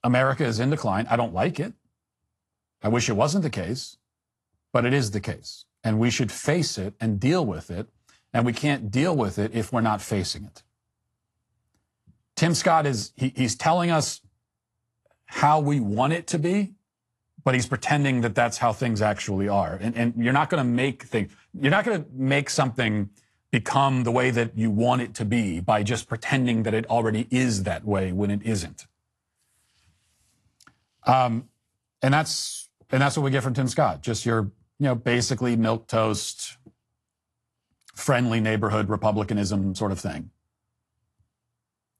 America is in decline. I don't like it. I wish it wasn't the case, but it is the case and we should face it and deal with it. And we can't deal with it if we're not facing it. Tim Scott is, he, he's telling us how we want it to be, but he's pretending that that's how things actually are. And, and you're not going to make things, you're not going to make something become the way that you want it to be by just pretending that it already is that way, when it isn't. Um, and that's and that's what we get from Tim Scott, just your you know basically milk toast friendly neighborhood republicanism sort of thing.